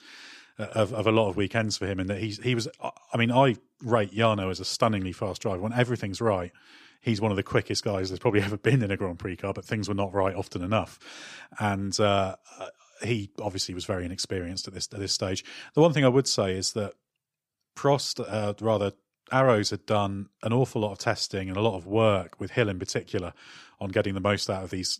uh, of, of a lot of weekends for him and that he's, he was i mean i rate yano as a stunningly fast driver when everything's right he's one of the quickest guys there's probably ever been in a grand prix car but things were not right often enough and uh he obviously was very inexperienced at this at this stage the one thing i would say is that prost uh, rather arrows had done an awful lot of testing and a lot of work with hill in particular on getting the most out of these